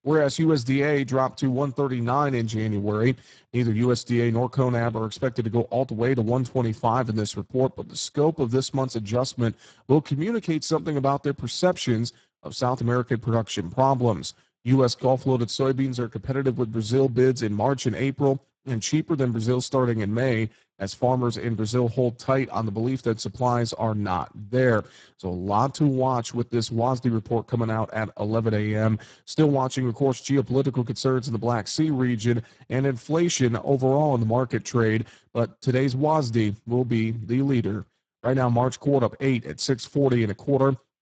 Whereas USDA dropped to 139 in January. Neither USDA nor CONAB are expected to go all the way to 125 in this report, but the scope of this month's adjustment will communicate something about their perceptions of South American production problems. U.S. Gulf loaded soybeans are competitive with Brazil bids in March and April. And cheaper than Brazil starting in May, as farmers in Brazil hold tight on the belief that supplies are not there. So, a lot to watch with this WASDI report coming out at 11 a.m. Still watching, of course, geopolitical concerns in the Black Sea region and inflation overall in the market trade. But today's WASDI will be the leader. Right now, March court up 8 at 640 and a quarter,